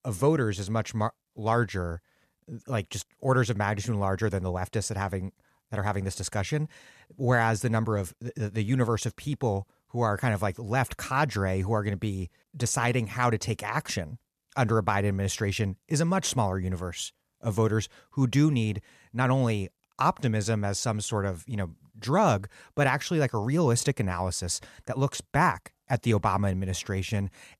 of voters is much mar- larger, like just orders of magnitude larger than the leftists that, having, that are having this discussion, whereas the number of the, the universe of people who are kind of like left cadre, who are going to be deciding how to take action under a biden administration is a much smaller universe of voters who do need not only optimism as some sort of, you know, drug, but actually like a realistic analysis that looks back. At the Obama administration